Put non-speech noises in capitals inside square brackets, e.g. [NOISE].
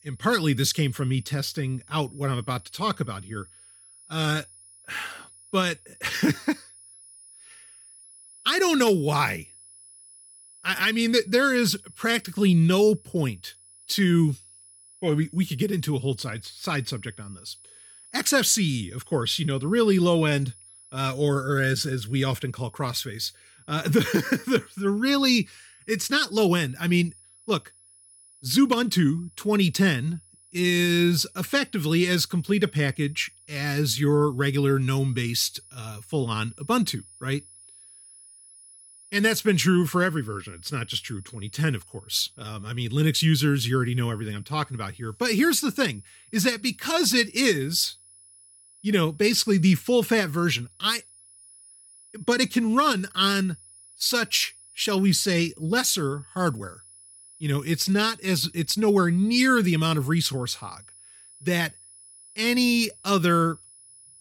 and partly this came from me testing out what I'm about to talk about here. Uh but [LAUGHS] I don't know why. I, I mean th- there is practically no point to well, we we could get into a whole side side subject on this. XFCE, of course, you know, the really low end uh, or or as as we often call crossface. Uh the, [LAUGHS] the the really it's not low end. I mean, look, Zubuntu 2010 is effectively as complete a package as your regular gnome-based uh, full on Ubuntu, right? And that's been true for every version. It's not just true 2010, of course. Um, I mean, Linux users, you already know everything I'm talking about here. But here's the thing is that because it is, you know, basically the full fat version, I, but it can run on such, shall we say, lesser hardware. You know, it's not as, it's nowhere near the amount of resource hog that any other